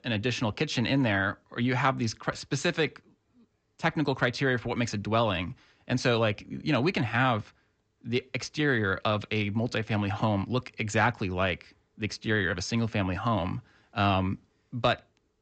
an additional kitchen in there, or you have these cr- specific technical criteria for what makes a dwelling. And so, like, you know, we can have the exterior of a multifamily home look exactly like the exterior of a single family home. Um, but,